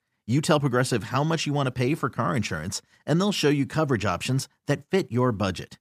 You tell Progressive how much you want to pay for car insurance, and they'll show you coverage options that fit your budget.